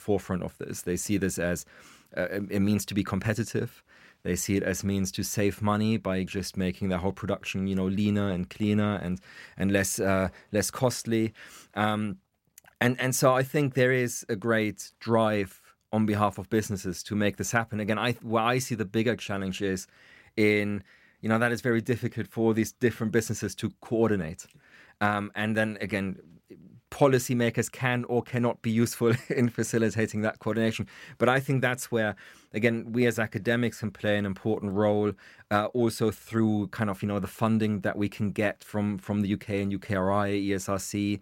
forefront of this. They see this as a uh, means to be competitive. They see it as means to save money by just making their whole production, you know, leaner and cleaner and and less uh, less costly. Um, and and so I think there is a great drive on behalf of businesses to make this happen. Again, I where I see the bigger challenge is in you know that is very difficult for these different businesses to coordinate. Um, and then again policymakers can or cannot be useful in facilitating that coordination but i think that's where again we as academics can play an important role uh, also through kind of you know the funding that we can get from from the uk and ukri esrc